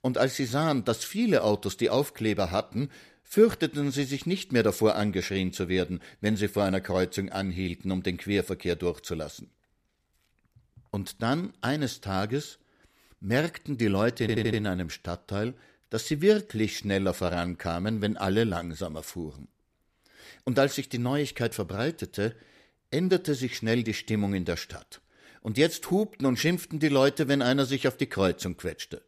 Und als sie sahen, dass viele Autos die Aufkleber hatten, fürchteten sie sich nicht mehr davor angeschrien zu werden, wenn sie vor einer Kreuzung anhielten, um den Querverkehr durchzulassen. Und dann eines Tages merkten die Leute in einem Stadtteil, dass sie wirklich schneller vorankamen, wenn alle langsamer fuhren. Und als sich die Neuigkeit verbreitete, änderte sich schnell die Stimmung in der Stadt. Und jetzt hubten und schimpften die Leute, wenn einer sich auf die Kreuzung quetschte.